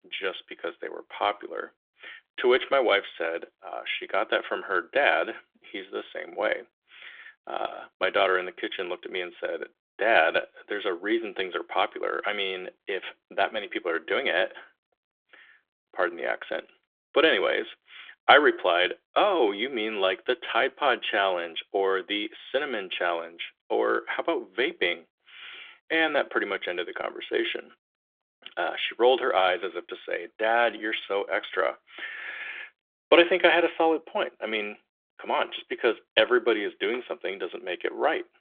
just because they were popular. To which my wife said, uh, she got that from her dad. He's the same way. Uh, my daughter in the kitchen looked at me and said, Dad, there's a reason things are popular. I mean, if that many people are doing it, pardon the accent. But, anyways, I replied, Oh, you mean like the Tide Pod challenge or the cinnamon challenge? Or how about vaping? And that pretty much ended the conversation. Uh, she rolled her eyes as if to say, Dad, you're so extra. But I think I had a solid point. I mean, come on, just because everybody is doing something doesn't make it right.